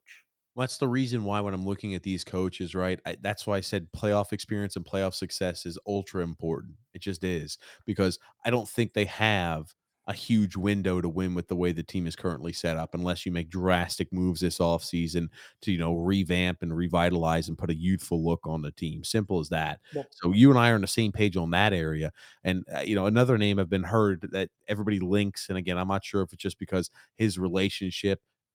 Well, that's the reason why, when I'm looking at these coaches, right? I, that's why I said playoff experience and playoff success is ultra important. It just is because I don't think they have a huge window to win with the way the team is currently set up unless you make drastic moves this offseason to you know revamp and revitalize and put a youthful look on the team simple as that yep. so you and I are on the same page on that area and uh, you know another name i have been heard that everybody links and again I'm not sure if it's just because his relationship